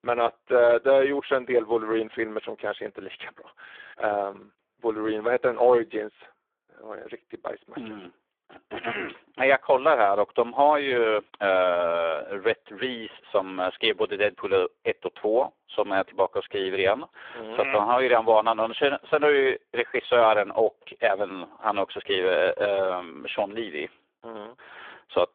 men att uh, det har gjorts en del Wolverine-filmer som kanske inte är lika bra. Uh, Wolverine, vad heter den? Origins. Det var en riktig bajsmacka. Mm. Jag kollar här och de har ju uh, Rhett Rees som skrev både Deadpool 1 och 2, som är tillbaka och skriver igen. Mm. Så att de har ju redan vanan. Sen, sen har ju regissören och även han har också skrivit um, Sean Levy. Mm. Så